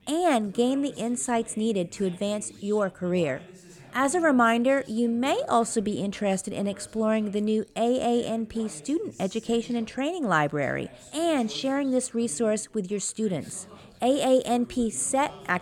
and gain the insights needed to advance your career. As a reminder, you may also be interested in exploring the new AANP Student Education and Training Library and sharing this resource with your students. AANP SET